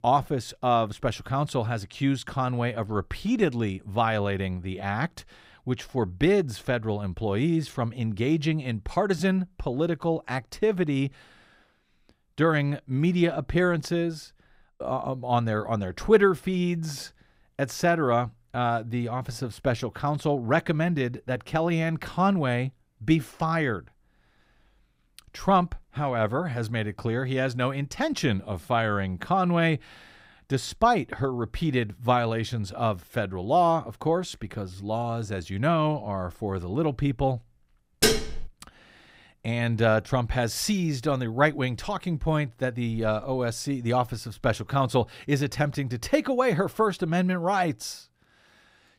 Office of Special Counsel has accused Conway of repeatedly violating the act which forbids federal employees from engaging in partisan political activity during media appearances uh, on, their, on their twitter feeds etc uh, the office of special counsel recommended that kellyanne conway be fired trump however has made it clear he has no intention of firing conway Despite her repeated violations of federal law, of course, because laws, as you know, are for the little people. And uh, Trump has seized on the right wing talking point that the uh, OSC, the Office of Special Counsel, is attempting to take away her First Amendment rights.